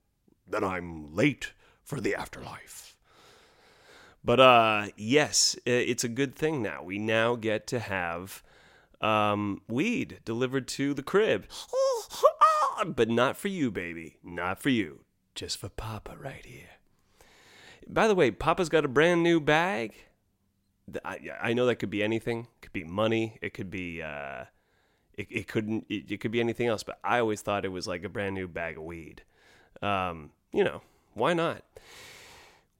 then i'm late for the afterlife but uh yes it's a good thing now we now get to have um, weed delivered to the crib, but not for you, baby, not for you, just for Papa right here, by the way, Papa's got a brand new bag, I, I know that could be anything, it could be money, it could be, uh, it, it couldn't, it, it could be anything else, but I always thought it was like a brand new bag of weed, um, you know, why not,